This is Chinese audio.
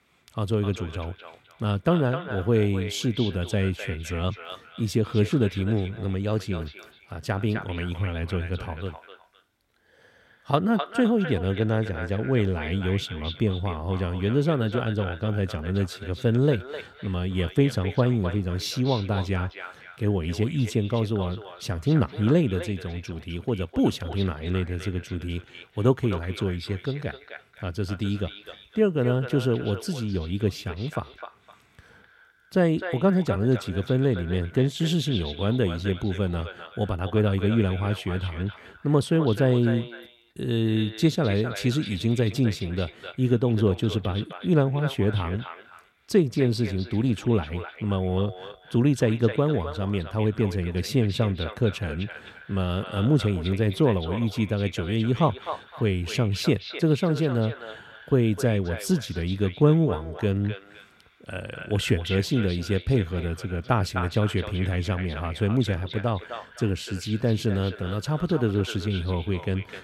啊，作为一个主轴、啊。那当然我会适度的在选择一些合适的题目，那么邀请啊嘉宾，我们一块来做一个讨论。好，那最后一点呢，跟大家讲一下未来有什么变化、啊。我讲原则上呢，就按照我刚才讲的那几个分类，那么也非常欢迎，非常希望大家。给我一些意见，告诉我想听哪一类的这种主题，或者不想听哪一类的这个主题，我都可以来做一些更改。啊，这是第一个。第二个呢，就是我自己有一个想法，在我刚才讲的这几个分类里面，跟知识性有关的一些部分呢，我把它归到一个玉兰花学堂。那么，所以我在呃接下来其实已经在进行的一个动作，就是把玉兰花学堂这件事情独立出来。那么我。独立在一个官网上面，它会变成一个线上的课程。那么，呃，目前已经在做了，我预计大概九月一号会上线。这个上线呢，会在我自己的一个官网跟，呃，我选择性的一些配合的这个大型的教学平台上面哈。所以目前还不到这个时机，但是呢，等到差不多的这个时间以后，会跟